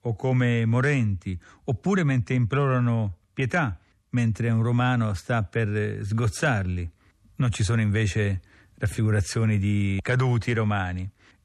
o come morenti, oppure mentre implorano pietà, mentre un romano sta per sgozzarli. Non ci sono invece raffigurazioni di caduti romani.